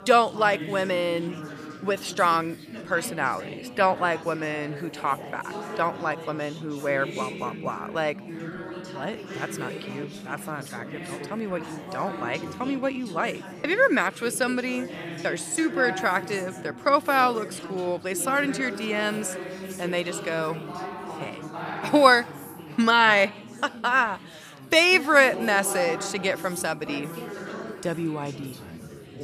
don't like women with strong personalities, don't like women who talk back, don't like women who wear blah blah blah. Like what? That's not cute. That's not attractive. Don't tell me what you don't like. Tell me what you like. Have you ever matched with somebody, they're super attractive, their profile looks cool, they start into your DMs and they just go, "Hey." Or my haha, favorite message to get from somebody wid